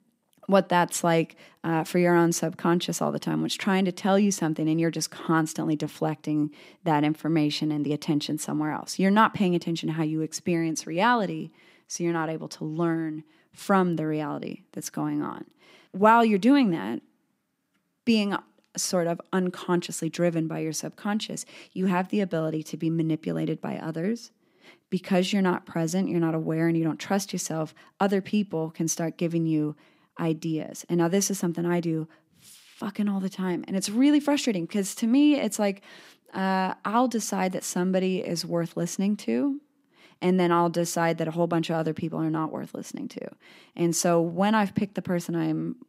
What that 's like uh, for your own subconscious all the time, which trying to tell you something, and you 're just constantly deflecting that information and the attention somewhere else you 're not paying attention to how you experience reality, so you 're not able to learn from the reality that 's going on while you 're doing that, being sort of unconsciously driven by your subconscious, you have the ability to be manipulated by others because you 're not present you 're not aware, and you don't trust yourself. other people can start giving you. Ideas, and now this is something I do fucking all the time, and it's really frustrating because to me it's like uh, I'll decide that somebody is worth listening to, and then I'll decide that a whole bunch of other people are not worth listening to, and so when I've picked the person I'm